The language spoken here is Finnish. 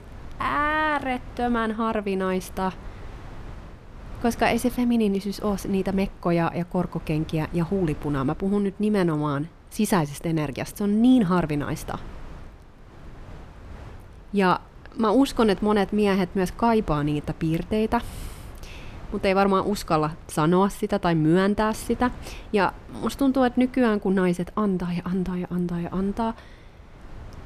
äärettömän harvinaista, koska ei se feminiinisyys ole niitä mekkoja ja korkokenkiä ja huulipunaa. Mä puhun nyt nimenomaan sisäisestä energiasta. Se on niin harvinaista, ja mä uskon, että monet miehet myös kaipaa niitä piirteitä, mutta ei varmaan uskalla sanoa sitä tai myöntää sitä. Ja musta tuntuu, että nykyään kun naiset antaa ja antaa ja antaa ja antaa,